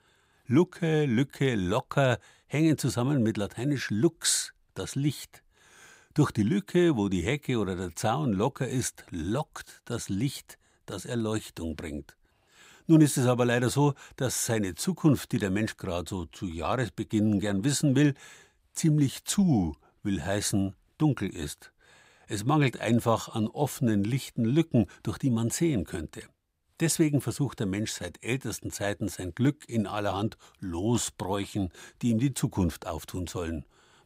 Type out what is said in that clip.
Lucke, Lücke, Locker hängen zusammen mit lateinisch Lux, das Licht. Durch die Lücke, wo die Hecke oder der Zaun locker ist, lockt das Licht, das Erleuchtung bringt. Nun ist es aber leider so, dass seine Zukunft, die der Mensch gerade so zu Jahresbeginn gern wissen will, ziemlich zu will heißen dunkel ist. Es mangelt einfach an offenen, lichten Lücken, durch die man sehen könnte. Deswegen versucht der Mensch seit ältesten Zeiten sein Glück in allerhand Losbräuchen, die ihm die Zukunft auftun sollen,